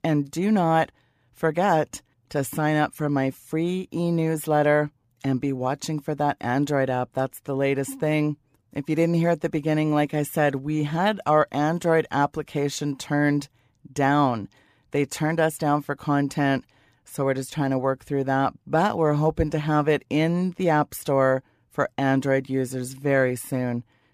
and do not forget to sign up for my free e-newsletter and be watching for that android app that's the latest thing if you didn't hear at the beginning like i said we had our android application turned down they turned us down for content so, we're just trying to work through that. But we're hoping to have it in the App Store for Android users very soon.